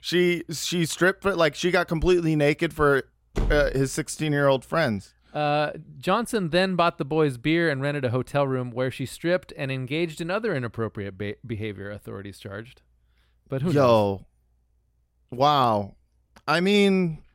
She she stripped like she got completely naked for uh, his 16-year-old friends. Uh, Johnson then bought the boys beer and rented a hotel room where she stripped and engaged in other inappropriate be- behavior authorities charged. But who Yo. Knows? Wow. I mean,